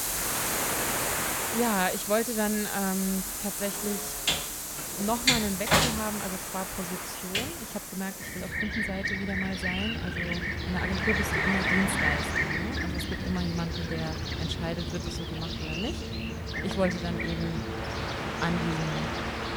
ja, ich wollte dann ähm, tatsächlich nochmal einen Wechsel haben, also qua Position. Ich habe gemerkt, ich will auf Kundenseite wieder mal sein. Also in der Agentur bist du immer Dienstleister. Ne? Also es gibt immer jemanden, der entscheidet, wird es so gemacht oder nicht. Und ich wollte dann eben an diesem